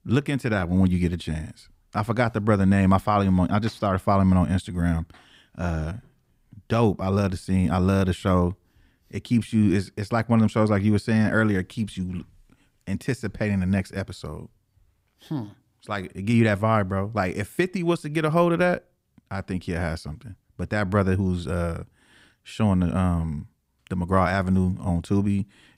Look into that one when you get a chance. I forgot the brother's name. I follow him on, I just started following him on Instagram. Uh, dope. I love the scene. I love the show. It keeps you, it's, it's like one of them shows like you were saying earlier, keeps you anticipating the next episode. Hmm. It's like, it give you that vibe, bro. Like, if 50 was to get a hold of that, I think he has something, but that brother who's uh, showing the um, the McGraw Avenue on Tubi,